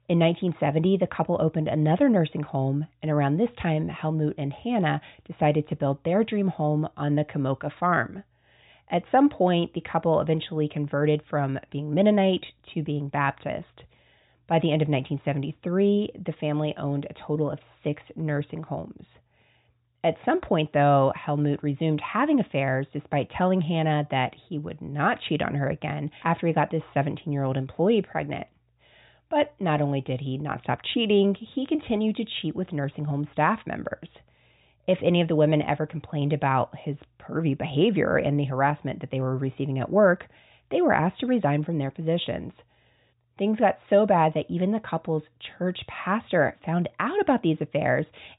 In 1970, the couple opened another nursing home, and around this time Helmut and Hannah decided to build their dream home on the Kamoka farm. At some point, the couple eventually converted from being Mennonite to being Baptist. By the end of 1973, the family owned a total of six nursing homes. At some point, though, Helmut resumed having affairs despite telling Hannah that he would not cheat on her again after he got this 17 year old employee pregnant. But not only did he not stop cheating, he continued to cheat with nursing home staff members. If any of the women ever complained about his pervy behavior and the harassment that they were receiving at work, they were asked to resign from their positions. Things got so bad that even the couple's church pastor found out about these affairs